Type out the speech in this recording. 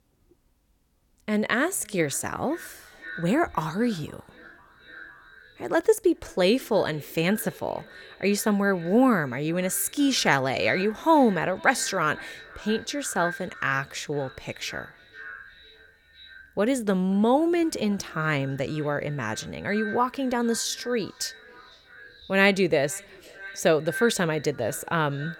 And ask yourself, where are you? All right, let this be playful and fanciful. Are you somewhere warm? Are you in a ski chalet? Are you home at a restaurant? Paint yourself an actual picture what is the moment in time that you are imagining are you walking down the street when i do this so the first time i did this um,